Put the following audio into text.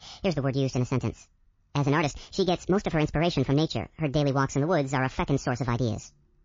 Here is the word used in a sentence. As an artist, she gets most of her inspiration from nature. Her daily walks in the woods are a fecund source of ideas.